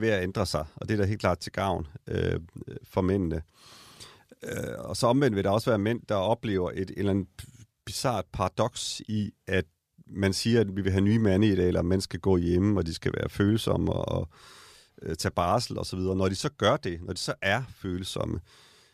ved at ændre sig, og det er da helt klart til gavn for mændene. Og så omvendt vil der også være mænd, der oplever et, et eller andet bizart paradoks i, at man siger, at vi vil have nye at man skal gå hjemme, og de skal være følsomme og tage barsel osv. Når de så gør det, når de så er følsomme,